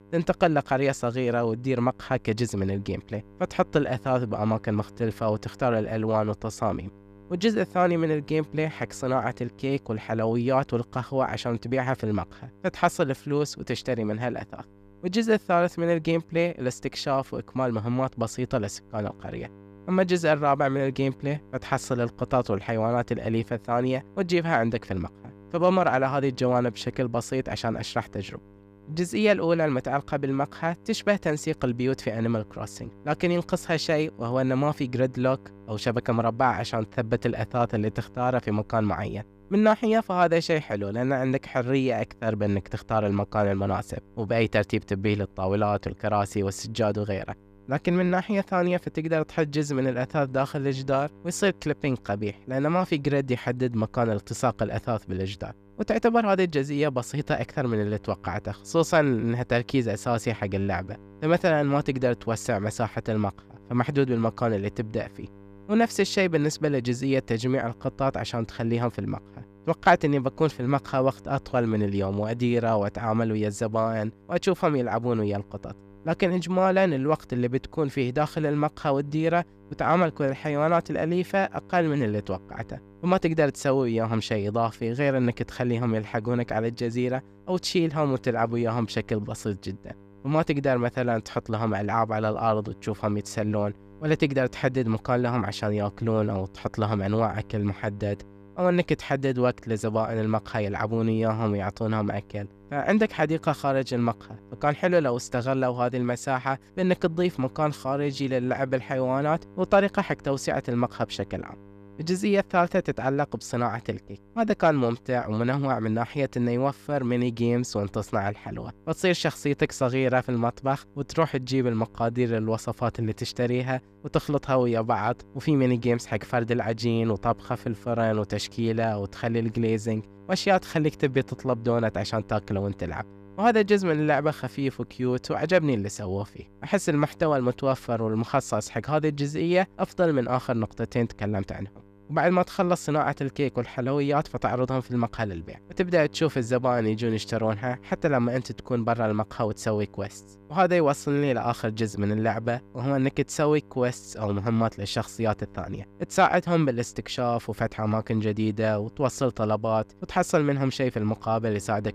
تنتقل لقرية صغيرة وتدير مقهى كجزء من الجيم بلاي، فتحط الاثاث باماكن مختلفة وتختار الالوان والتصاميم، والجزء الثاني من الجيم بلاي حق صناعة الكيك والحلويات والقهوة عشان تبيعها في المقهى، فتحصل فلوس وتشتري منها الاثاث، والجزء الثالث من الجيم بلاي الاستكشاف واكمال مهمات بسيطة لسكان القرية، أما الجزء الرابع من الجيم فتحصل القطط والحيوانات الأليفة الثانية وتجيبها عندك في المقهى فبمر على هذه الجوانب بشكل بسيط عشان أشرح تجربة الجزئية الأولى المتعلقة بالمقهى تشبه تنسيق البيوت في أنيمال كروسينج لكن ينقصها شيء وهو أنه ما في جريد أو شبكة مربعة عشان تثبت الأثاث اللي تختاره في مكان معين من ناحية فهذا شيء حلو لأن عندك حرية أكثر بأنك تختار المكان المناسب وبأي ترتيب تبيه للطاولات والكراسي والسجاد وغيره لكن من ناحية ثانية فتقدر تحط جزء من الاثاث داخل الجدار ويصير كلبين قبيح، لان ما في جريد يحدد مكان التصاق الاثاث بالجدار، وتعتبر هذه الجزئية بسيطة أكثر من اللي توقعته، خصوصاً أنها تركيز أساسي حق اللعبة، فمثلاً ما تقدر توسع مساحة المقهى، فمحدود بالمكان اللي تبدأ فيه، ونفس الشيء بالنسبة لجزئية تجميع القطات عشان تخليهم في المقهى، توقعت أني بكون في المقهى وقت أطول من اليوم وأديره وأتعامل ويا الزبائن وأشوفهم يلعبون ويا القطط. لكن اجمالا الوقت اللي بتكون فيه داخل المقهى والديره وتعامل كل الحيوانات الاليفه اقل من اللي توقعته، وما تقدر تسوي وياهم شيء اضافي غير انك تخليهم يلحقونك على الجزيره او تشيلهم وتلعب وياهم بشكل بسيط جدا، وما تقدر مثلا تحط لهم العاب على الارض وتشوفهم يتسلون، ولا تقدر تحدد مكان لهم عشان ياكلون او تحط لهم انواع اكل محدد، او انك تحدد وقت لزبائن المقهى يلعبون إياهم ويعطونهم اكل، عندك حديقه خارج المقهى فكان حلو لو استغلوا هذه المساحه بانك تضيف مكان خارجي للعب الحيوانات وطريقه حق توسعه المقهى بشكل عام الجزئية الثالثة تتعلق بصناعة الكيك هذا كان ممتع ومنوع من ناحية انه يوفر ميني جيمز وان تصنع الحلوة وتصير شخصيتك صغيرة في المطبخ وتروح تجيب المقادير للوصفات اللي تشتريها وتخلطها ويا بعض وفي ميني جيمز حق فرد العجين وطبخة في الفرن وتشكيله وتخلي الجليزنج واشياء تخليك تبي تطلب دونت عشان تاكله وانت تلعب وهذا جزء من اللعبة خفيف وكيوت وعجبني اللي سووه فيه أحس المحتوى المتوفر والمخصص حق هذه الجزئية أفضل من آخر نقطتين تكلمت عنهم وبعد ما تخلص صناعة الكيك والحلويات فتعرضهم في المقهى للبيع وتبدأ تشوف الزبائن يجون يشترونها حتى لما انت تكون برا المقهى وتسوي كويست وهذا يوصلني لآخر جزء من اللعبة وهو انك تسوي كويست او مهمات للشخصيات الثانية تساعدهم بالاستكشاف وفتح اماكن جديدة وتوصل طلبات وتحصل منهم شيء في المقابل